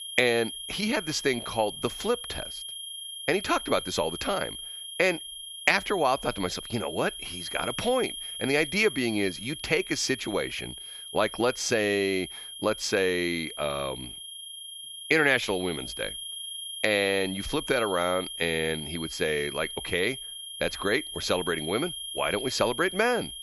and he had this thing called the flip test, and he talked about this all the time, and. After a while, I thought to myself, "You know what? He's got a point." And the idea being is, you take a situation like, let's say, let's say um, International Women's Day, and you flip that around, and he would say, "Like, okay, that's great. We're celebrating women. Why don't we celebrate men?"